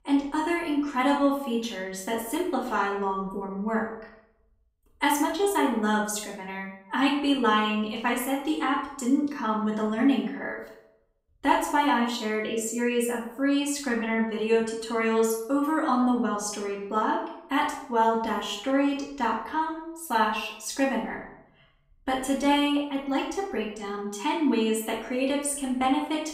and other incredible features that simplify long form work. As much as I love Scrivener, I'd be lying if I said the app didn't come with a learning curve. That's why I've shared a series of free Scrivener video tutorials over on the Well Storied blog at well-storied.com slash Scrivener. But today, I'd like to break down 10 ways that creatives can benefit